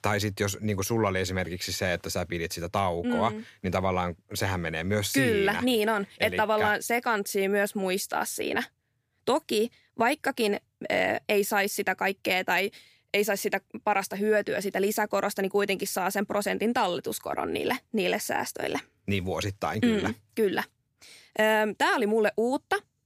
Tai sitten jos niin kuin sulla oli esimerkiksi se, että sä pidit sitä taukoa, mm-hmm. niin tavallaan sehän menee myös siihen. Kyllä, siinä. niin on. Elikkä... Että tavallaan se myös muistaa siinä. Toki, vaikkakin ä, ei saisi sitä kaikkea tai ei saisi sitä parasta hyötyä sitä lisäkorosta, niin kuitenkin saa sen prosentin tallituskoron niille, niille säästöille. Niin vuosittain, mm-hmm. kyllä. Kyllä. Mm-hmm. Tämä oli mulle uutta.